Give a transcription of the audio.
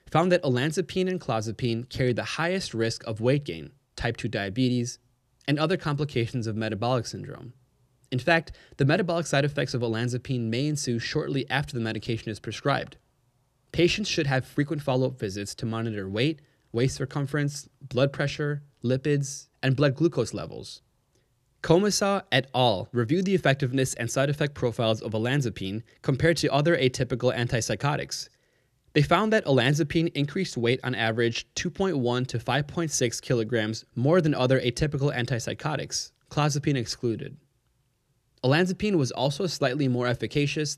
found that olanzapine and clozapine carry the highest risk of weight gain, type 2 diabetes. And other complications of metabolic syndrome. In fact, the metabolic side effects of olanzapine may ensue shortly after the medication is prescribed. Patients should have frequent follow up visits to monitor weight, waist circumference, blood pressure, lipids, and blood glucose levels. Comasaw et al. reviewed the effectiveness and side effect profiles of olanzapine compared to other atypical antipsychotics. They found that olanzapine increased weight on average 2.1 to 5.6 kilograms more than other atypical antipsychotics, clozapine excluded. Olanzapine was also slightly more efficacious